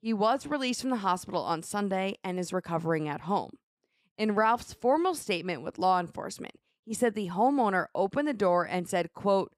he was released from the hospital on sunday and is recovering at home in ralph's formal statement with law enforcement he said the homeowner opened the door and said quote